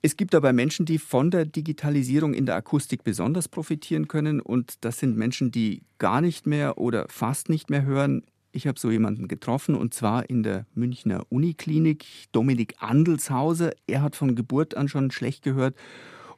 Es gibt dabei Menschen, die von der Digitalisierung in der Akustik besonders profitieren können, und das sind Menschen, die gar nicht mehr oder fast nicht mehr hören. Ich habe so jemanden getroffen, und zwar in der Münchner Uniklinik, Dominik Andelshauser. Er hat von Geburt an schon schlecht gehört.